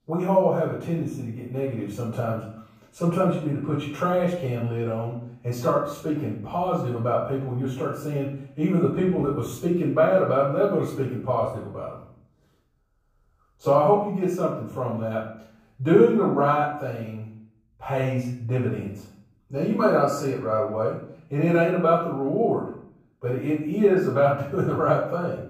we all have a tendency to get negative sometimes Sometimes you need to put your trash can lid on and start speaking positive about people, and you'll start seeing even the people that were speaking bad about them, they'll go to speaking positive about them. So I hope you get something from that. Doing the right thing pays dividends. Now, you may not see it right away, and it ain't about the reward, but it is about doing the right thing.